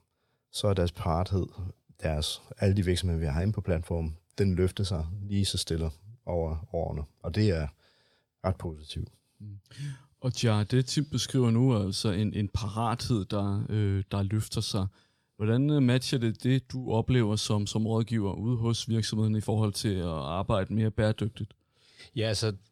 så er deres parathed, deres alle de virksomheder, vi har inde på platformen, den løfter sig lige så stille over årene. Og det er ret positivt. Mm. Og ja, det er, Tim beskriver nu altså en, en parathed, der øh, der løfter sig. Hvordan matcher det det, du oplever som, som rådgiver ude hos virksomheden i forhold til at arbejde mere bæredygtigt? Ja, altså